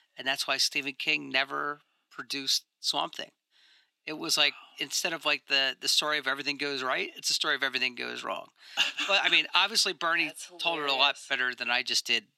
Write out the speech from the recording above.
And that's why Stephen King never produced Swamp Thing. It was like oh. instead of like the the story of everything goes right, it's the story of everything goes wrong. but I mean, obviously, Bernie that's told it a lot better than I just did